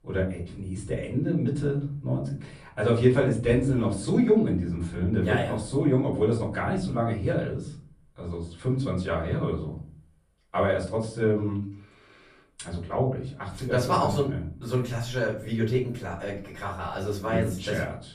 Oder elf, nee, ist der Ende, Mitte 90 Also auf jeden Fall ist Denzel noch so jung in diesem Film. Der wird ja, ja. noch so jung, obwohl das noch gar nicht so lange her ist. Also ist 25 Jahre her oder so. Aber er ist trotzdem, also glaube ich, 80 Das ist war auch so ein, so ein klassischer Videothekenkracher. Also es war jetzt, das,